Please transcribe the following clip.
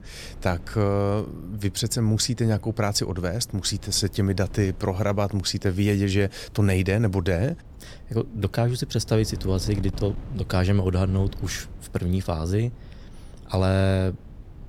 tak vy přece musíte nějakou práci odvést, musíte se těmi daty prohrabat, musíte vědět, že to nejde nebo jde. Jako dokážu si představit situaci, kdy to dokážeme odhadnout už v první fázi, ale